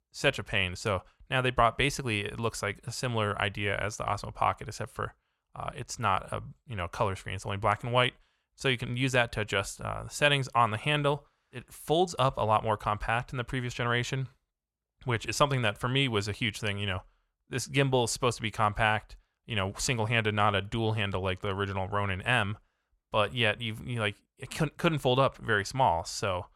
such a pain. So, now they brought, basically, it looks like a similar idea as the Osmo Pocket, except for uh, it's not a, you know, color screen. It's only black and white. So, you can use that to adjust uh, the settings on the handle. It folds up a lot more compact in the previous generation, which is something that, for me, was a huge thing. You know, this gimbal is supposed to be compact, you know, single-handed, not a dual handle like the original Ronin-M. But, yet, you've, you, like, it couldn't, couldn't fold up very small, so